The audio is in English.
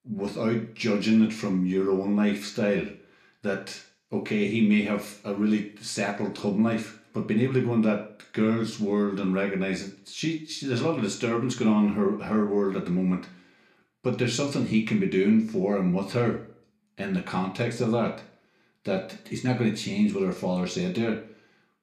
without judging it from your own lifestyle. That, okay, he may have a really settled home life, but being able to go into that girl's world and recognize that she, she, there's a lot of disturbance going on in her, her world at the moment, but there's something he can be doing for and with her in the context of that that he's not going to change what her father said there,